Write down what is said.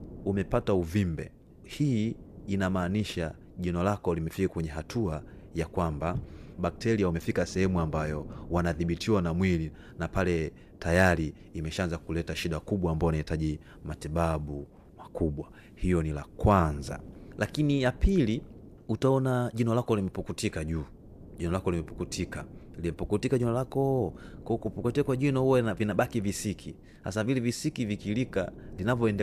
umepata uvimbe hii inamaanisha jino lako limefika kwenye hatua ya kwamba bateri umefika sehemu ambayo wanadhibitiwa na mwili na pale tayari imeshaanza kuleta shida kubwa ambao nahitaji matibabu makubwa hiyo ni la kwanza lakiiya